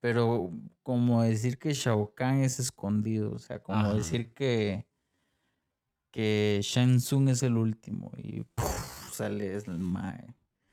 Pero como decir que Shao Kahn es escondido, o sea, como Ajá. decir que, que Shenzhen es el último y puf, sale es sí, la